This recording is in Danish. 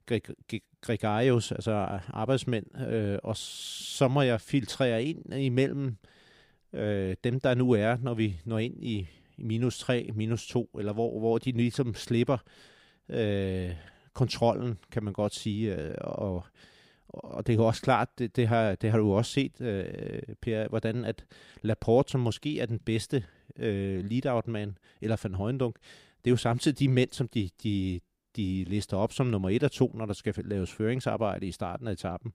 gre- gre- gre- gre- gre- gregarios, altså arbejdsmænd, uh, og så må jeg filtrere ind imellem uh, dem, der nu er, når vi når ind i, i minus 3, minus 2, eller hvor, hvor de ligesom slipper uh, kontrollen, kan man godt sige, uh, og og det er jo også klart, det, det har, det har du også set, øh, Per, hvordan at Laporte, som måske er den bedste øh, lead out man, eller Van Hojendung, det er jo samtidig de mænd, som de, de, de lister op som nummer et og to, når der skal laves føringsarbejde i starten af etappen.